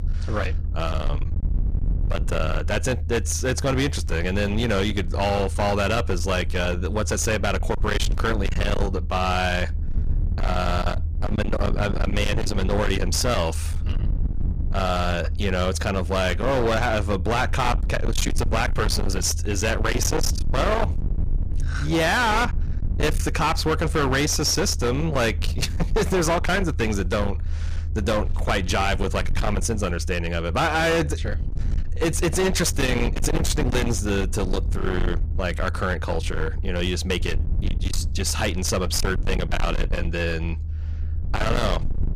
right um but uh, that's it's it's going to be interesting and then you know you could all follow that up as like uh, what's that say about a corporation currently held by uh a man, a, a man who's a minority himself, mm-hmm. uh, you know, it's kind of like, oh, what, if a black cop co- shoots a black person, is it is that racist? Well, yeah. If the cops working for a racist system, like, there's all kinds of things that don't that don't quite jive with like a common sense understanding of it. But I, I sure. it's it's interesting. It's an interesting lens to to look through like our current culture. You know, you just make it you just just heighten some absurd thing about it, and then. I don't know.